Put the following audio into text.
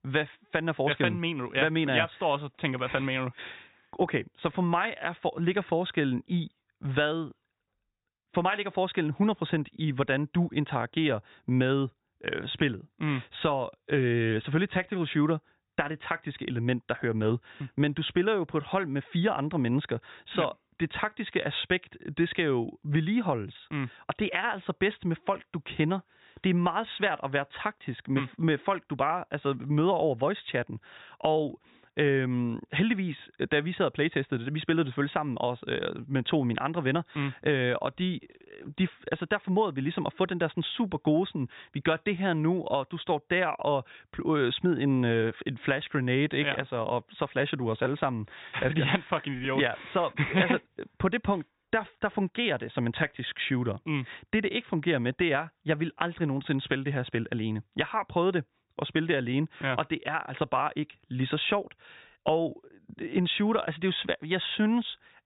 hvad fanden er forskellen? Jeg fanden mener jeg, hvad mener du jeg? jeg står også og tænker hvad fanden mener du okay så for mig er for, ligger forskellen i hvad for mig ligger forskellen 100% i hvordan du interagerer med øh, spillet mm. så øh, selvfølgelig tactical shooter der er det taktiske element, der hører med. Men du spiller jo på et hold med fire andre mennesker, så ja. det taktiske aspekt, det skal jo vedligeholdes. Mm. Og det er altså bedst med folk, du kender. Det er meget svært at være taktisk med, mm. med folk, du bare altså, møder over voice-chatten. Og... Øhm, heldigvis, da vi sad og play-testede det, vi spillede det selvfølgelig sammen også, øh, med to af mine andre venner. Mm. Øh, og de, de, altså, der formåede vi ligesom at få den der sådan, super gode. Vi gør det her nu, og du står der og pl- øh, smid en flash øh, en flashgranat, ja. altså, og så flasher du os alle sammen. Ja, det er en fucking video. Ja, altså, på det punkt, der, der fungerer det som en taktisk shooter. Mm. Det det ikke fungerer med, det er, jeg vil aldrig nogensinde spille det her spil alene. Jeg har prøvet det og spille det alene, ja. og det er altså bare ikke lige så sjovt. Og en shooter, altså det er jo svært. Jeg synes,